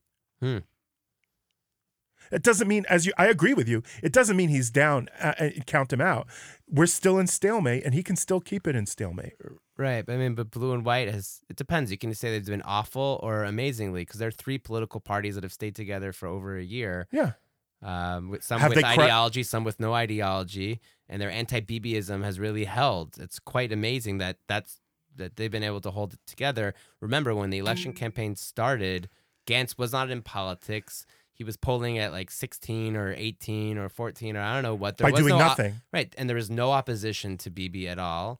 Hmm. It doesn't mean, as you, I agree with you, it doesn't mean he's down, uh, count him out. We're still in stalemate, and he can still keep it in stalemate. Right, I mean, but blue and white has—it depends. You can say they've been awful or amazingly, because there are three political parties that have stayed together for over a year. Yeah, um, with some have with cr- ideology, some with no ideology, and their anti BBism has really held. It's quite amazing that that's that they've been able to hold it together. Remember when the election campaign started, Gantz was not in politics. He was polling at like 16 or 18 or 14 or I don't know what. There By was doing no, nothing. Right. And there was no opposition to BB at all.